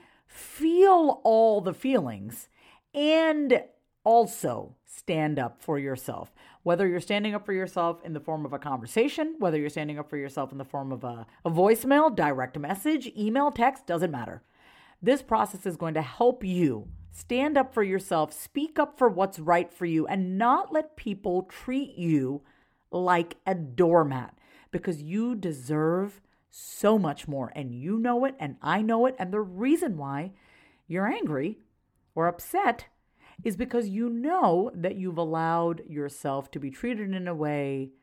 feel all the feelings and also, stand up for yourself. Whether you're standing up for yourself in the form of a conversation, whether you're standing up for yourself in the form of a, a voicemail, direct message, email, text, doesn't matter. This process is going to help you stand up for yourself, speak up for what's right for you, and not let people treat you like a doormat because you deserve so much more. And you know it, and I know it. And the reason why you're angry or upset is because you know that you've allowed yourself to be treated in a way